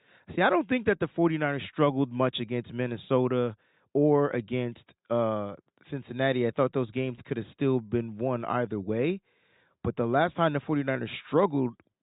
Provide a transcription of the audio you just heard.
see i don't think that the 49ers struggled much against minnesota or against uh, cincinnati i thought those games could have still been won either way but the last time the 49ers struggled